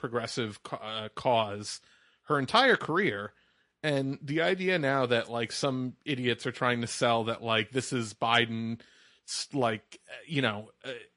uh, cause her entire career and the idea now that like some idiots are trying to sell that like this is biden like you know